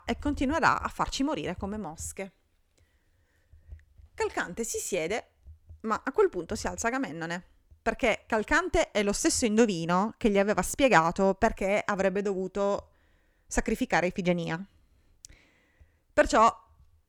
e continuerà a farci morire come mosche. Calcante si siede, ma a quel punto si alza Gamennone perché Calcante è lo stesso indovino che gli aveva spiegato perché avrebbe dovuto sacrificare Ifigenia. Perciò